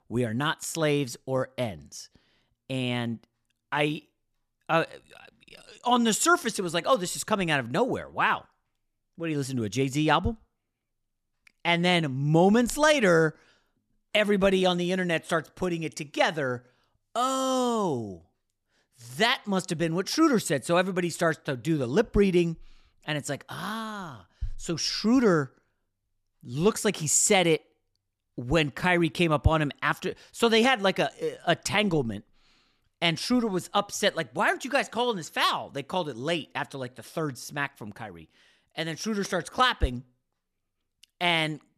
We are not slaves or ends. And I, uh, on the surface, it was like, oh, this is coming out of nowhere. Wow, what are you listen to, a Jay Z album? And then moments later, everybody on the internet starts putting it together. Oh, that must have been what Schroeder said. So everybody starts to do the lip reading, and it's like, ah. So Schroeder looks like he said it when Kyrie came up on him after so they had like a a, a tanglement and Schroeder was upset, like, why aren't you guys calling this foul? They called it late after like the third smack from Kyrie. And then Schroeder starts clapping and